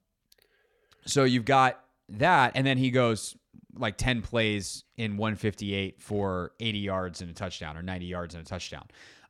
so you've got that. And then he goes, like 10 plays in 158 for 80 yards and a touchdown or 90 yards and a touchdown.